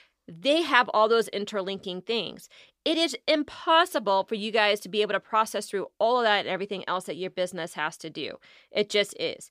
They have all those interlinking things. It is impossible for you guys to be able to process through all of that and everything else that your business has to do. It just is.